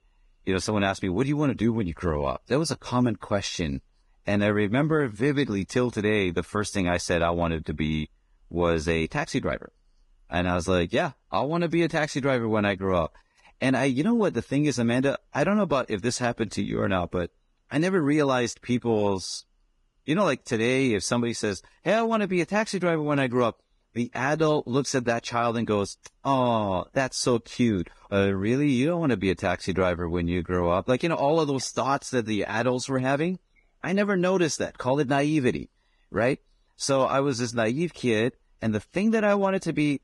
you know someone asked me what do you want to do when you grow up that was a common question and i remember vividly till today the first thing i said i wanted to be was a taxi driver and i was like yeah I want to be a taxi driver when I grow up. And I, you know what, the thing is, Amanda, I don't know about if this happened to you or not, but I never realized people's, you know, like today, if somebody says, Hey, I want to be a taxi driver when I grow up, the adult looks at that child and goes, Oh, that's so cute. Uh, really? You don't want to be a taxi driver when you grow up? Like, you know, all of those thoughts that the adults were having, I never noticed that. Call it naivety, right? So I was this naive kid. And the thing that I wanted to be